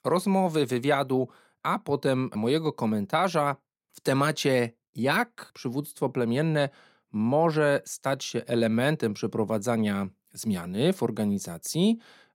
rozmowy, wywiadu, a potem mojego komentarza w temacie, jak przywództwo plemienne może stać się elementem przeprowadzania zmiany w organizacji